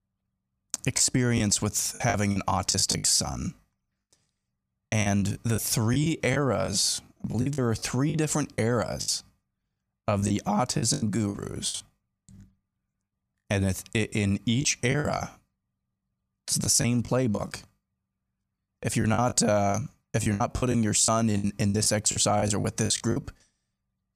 experience with having an autistic son. And the three eras, I believe there are three different eras of the autism gurus. And in each era, it's the same playbook. If you're not, uh, if you're not putting your son in, in this exercise or with this group,